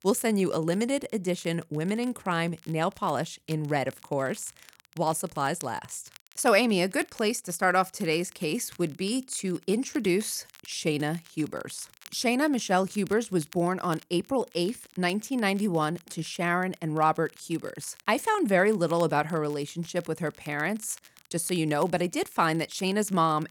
we'll send you a limited edition Women in Crime nail polish in red, of course, while supplies last. So, Amy, a good place to start off today's case would be to introduce Shayna Hubers. Shayna Michelle Hubers was born on April 8th, 1991, to Sharon and Robert Hubers. I found very little about her relationship with her parents, just so you know, but I did find that Shayna's mom,